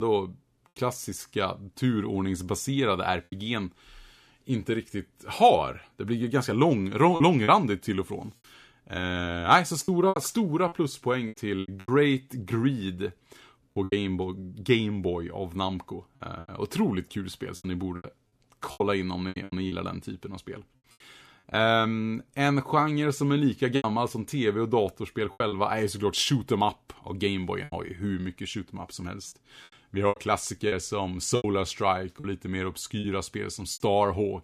klassiska turordningsbaserade RPG'n inte riktigt har. Det blir ju ganska lång, långrandigt till och från. Ehh, nej, så stora, stora pluspoäng till ”Great Greed” på Game Boy, Game Boy av Namco. Eh, otroligt kul spel som ni borde kolla in om ni, om ni gillar den typen av spel. Eh, en genre som är lika gammal som tv och datorspel själva är såklart shoot 'em up. Och Gameboyen har ju hur mycket shoot 'em up som helst. Vi har klassiker som Solar Strike. och lite mer obskyra spel som